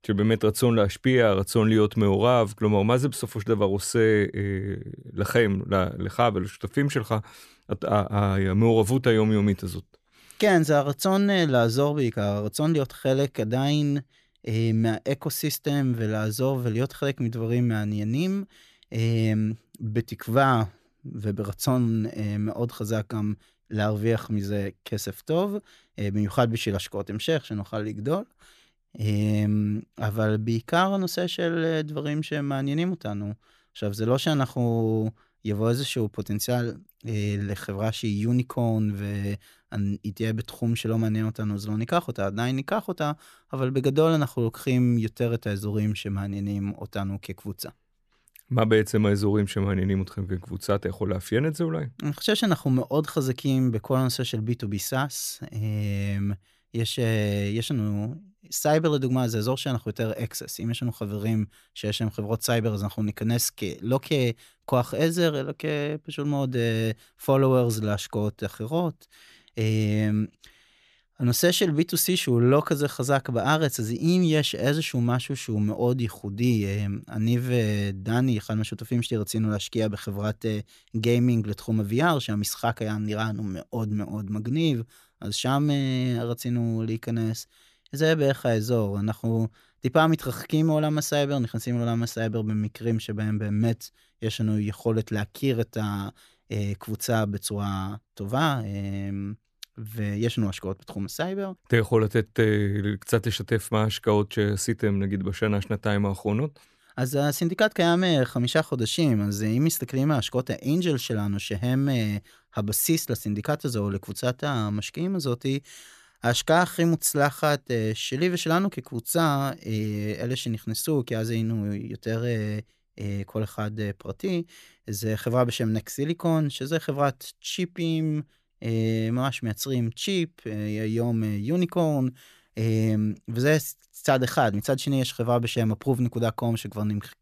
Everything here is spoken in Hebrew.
שבאמת רצון להשפיע, רצון להיות מעורב, כלומר מה זה בסופו של דבר עושה אה, לכם, לך ולשותפים שלך, אה, המעורבות היומיומית הזאת. כן, זה הרצון לעזור בעיקר, הרצון להיות חלק עדיין אה, מהאקו סיסטם ולעזור ולהיות חלק מדברים מעניינים, אה, בתקווה וברצון אה, מאוד חזק גם להרוויח מזה כסף טוב, אה, במיוחד בשביל השקעות המשך שנוכל לגדול. אבל בעיקר הנושא של דברים שמעניינים אותנו, עכשיו זה לא שאנחנו יבוא איזשהו פוטנציאל לחברה שהיא יוניקורן והיא תהיה בתחום שלא מעניין אותנו אז לא ניקח אותה, עדיין ניקח אותה, אבל בגדול אנחנו לוקחים יותר את האזורים שמעניינים אותנו כקבוצה. מה בעצם האזורים שמעניינים אתכם כקבוצה, אתה יכול לאפיין את זה אולי? אני חושב שאנחנו מאוד חזקים בכל הנושא של b2b sas, יש, יש לנו... סייבר לדוגמה זה אזור שאנחנו יותר אקסס. אם יש לנו חברים שיש להם חברות סייבר אז אנחנו ניכנס לא ככוח עזר אלא כפשוט מאוד followers להשקעות אחרות. Mm-hmm. הנושא של b2c שהוא לא כזה חזק בארץ אז אם יש איזשהו משהו שהוא מאוד ייחודי אני ודני אחד מהשותפים שלי רצינו להשקיע בחברת גיימינג לתחום ה-VR שהמשחק היה נראה לנו מאוד מאוד מגניב אז שם רצינו להיכנס. זה בערך האזור, אנחנו טיפה מתרחקים מעולם הסייבר, נכנסים לעולם הסייבר במקרים שבהם באמת יש לנו יכולת להכיר את הקבוצה בצורה טובה, ויש לנו השקעות בתחום הסייבר. אתה יכול לתת, קצת לשתף מה ההשקעות שעשיתם נגיד בשנה, שנתיים האחרונות? אז הסינדיקט קיים חמישה חודשים, אז אם מסתכלים על השקעות האנג'ל שלנו, שהם הבסיס לסינדיקט הזה או לקבוצת המשקיעים הזאתי, ההשקעה הכי מוצלחת uh, שלי ושלנו כקבוצה, uh, אלה שנכנסו, כי אז היינו יותר uh, uh, כל אחד uh, פרטי, זה חברה בשם נקסיליקון, שזה חברת צ'יפים, uh, ממש מייצרים צ'יפ, היום uh, יוניקורן. Uh, Um, וזה צד אחד מצד שני יש חברה בשם אפרוב נקודה קום שכבר